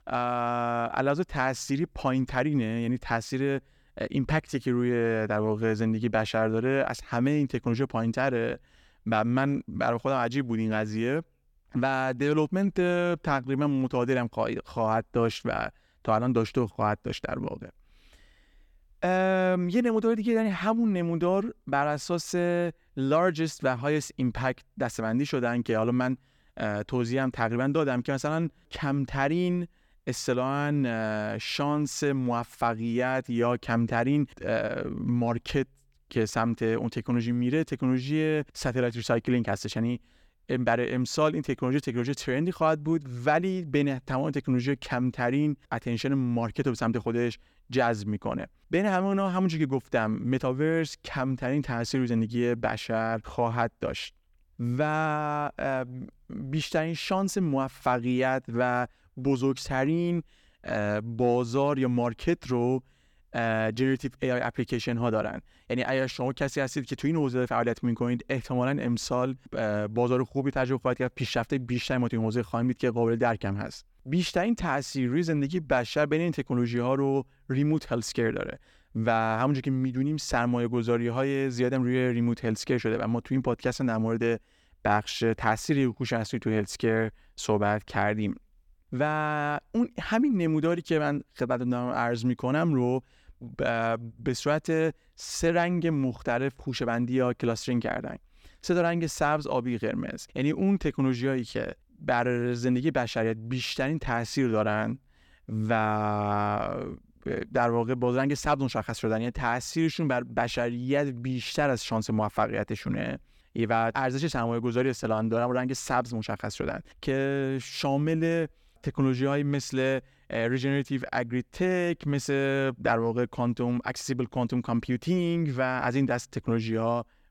علاوه بر تاثیری پایینترینه یعنی تاثیر ایمپکتی که روی در واقع زندگی بشر داره از همه این تکنولوژی پایینتره و من برای خودم عجیب بود این قضیه و دیولپمنت تقریبا متعادلم خواهد داشت و تا الان داشته و خواهد داشت در واقع ام، یه نمودار دیگه یعنی همون نمودار بر اساس largest و highest impact دستبندی شدن که حالا من توضیح هم تقریبا دادم که مثلا کمترین اصطلاحا شانس موفقیت یا کمترین مارکت که سمت اون تکنولوژی میره تکنولوژی ساتلایت ریسایکلینگ هستش یعنی برای امسال این تکنولوژی تکنولوژی ترندی خواهد بود ولی به تمام تکنولوژی کمترین اتنشن مارکت رو به سمت خودش جذب میکنه بین همه اونا همونجور که گفتم متاورس کمترین تاثیر روی زندگی بشر خواهد داشت و بیشترین شانس موفقیت و بزرگترین بازار یا مارکت رو جنراتیو ای آی اپلیکیشن ها دارن یعنی اگر شما کسی هستید که تو این حوزه فعالیت میکنید احتمالا امسال بازار خوبی تجربه خواهید کرد پیشرفته بیشتری ما تو این حوزه خواهیم دید که قابل درکم هست بیشترین تاثیر روی زندگی بشر بین این تکنولوژی ها رو ریموت هلسکر داره و همونجور که میدونیم سرمایه گذاری های زیادم روی ریموت هلسکر شده و ما تو این پادکست در مورد بخش تاثیر کوش اصلی تو هلسکر صحبت کردیم و اون همین نموداری که من خدمت دارم ارز می کنم رو به صورت سه رنگ مختلف خوشبندی یا کلاسترین کردن سه رنگ سبز آبی قرمز یعنی اون تکنولوژی که بر زندگی بشریت بیشترین تاثیر دارن و در واقع با رنگ سبز مشخص شدن یعنی تاثیرشون بر بشریت بیشتر از شانس موفقیتشونه و ارزش سرمایه گذاری اصطلاحاً دارن و رنگ سبز مشخص شدن که شامل تکنولوژی های مثل regenerative agri-tech مثل در واقع کوانتوم، اکسیبل کانتوم کامپیوتینگ و از این دست تکنولوژی ها